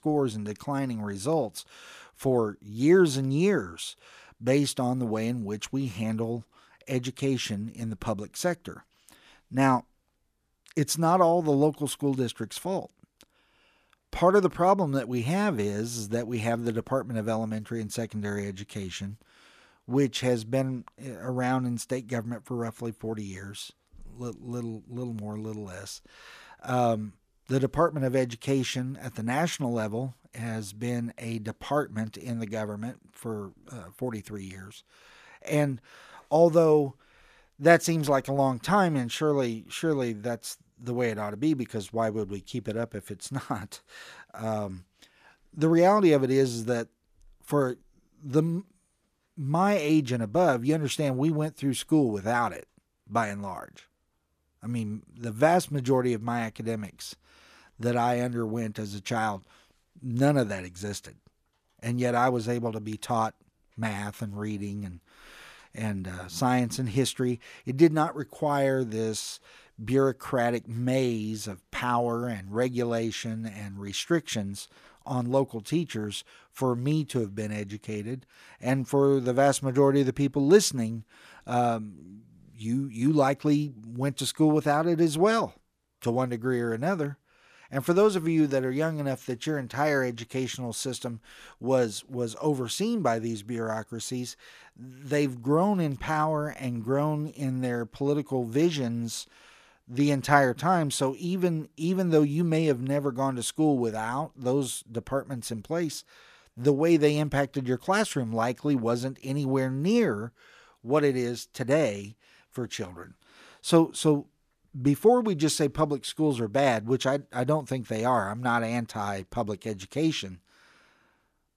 and declining results for years and years. Based on the way in which we handle education in the public sector, now it's not all the local school districts' fault. Part of the problem that we have is, is that we have the Department of Elementary and Secondary Education, which has been around in state government for roughly forty years, little, little, little more, little less. Um, the Department of Education at the national level has been a department in the government for uh, 43 years. And although that seems like a long time, and surely surely that's the way it ought to be because why would we keep it up if it's not? Um, the reality of it is that for the my age and above, you understand we went through school without it by and large. I mean, the vast majority of my academics that I underwent as a child, None of that existed, and yet I was able to be taught math and reading and and uh, science and history. It did not require this bureaucratic maze of power and regulation and restrictions on local teachers for me to have been educated, and for the vast majority of the people listening, um, you you likely went to school without it as well, to one degree or another. And for those of you that are young enough that your entire educational system was, was overseen by these bureaucracies, they've grown in power and grown in their political visions the entire time. So even, even though you may have never gone to school without those departments in place, the way they impacted your classroom likely wasn't anywhere near what it is today for children. So so before we just say public schools are bad, which I, I don't think they are, I'm not anti public education,